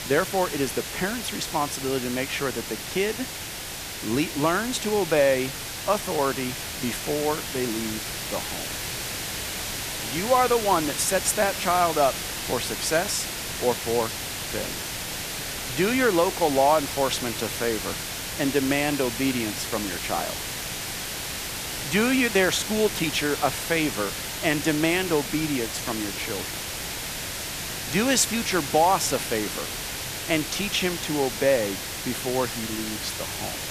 Therefore, it is the parent's responsibility to make sure that the kid le- learns to obey authority before they leave the home. You are the one that sets that child up for success or for failure. Do your local law enforcement a favor and demand obedience from your child. Do your, their school teacher a favor and demand obedience from your children. Do his future boss a favor and teach him to obey before he leaves the